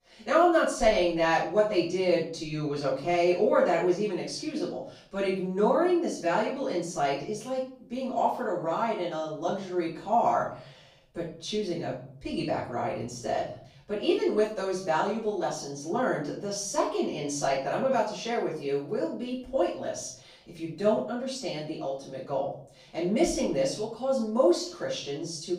Now, I'm not saying that what they did to you was okay or that it was even excusable, but ignoring this valuable insight is like being offered a ride in a luxury car, but choosing a Piggyback ride instead. But even with those valuable lessons learned, the second insight that I'm about to share with you will be pointless if you don't understand the ultimate goal. And missing this will cause most Christians to